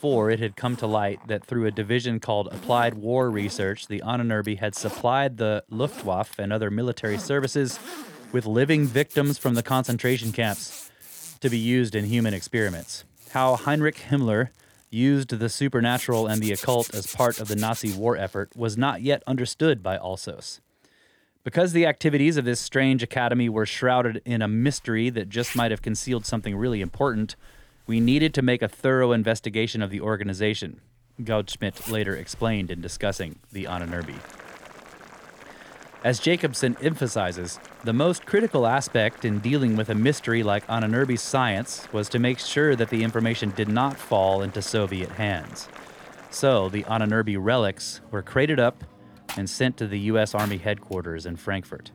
it had come to light that through a division called applied war research, the ananerbi had supplied the luftwaffe and other military services with living victims from the concentration camps to be used in human experiments. how heinrich himmler used the supernatural and the occult as part of the nazi war effort was not yet understood by alsos. Because the activities of this strange academy were shrouded in a mystery that just might have concealed something really important, we needed to make a thorough investigation of the organization, Goldschmidt later explained in discussing the Anunnerbi. As Jacobson emphasizes, the most critical aspect in dealing with a mystery like Anunnerbi's science was to make sure that the information did not fall into Soviet hands. So the Anunnerbi relics were crated up. And sent to the U.S. Army headquarters in Frankfurt.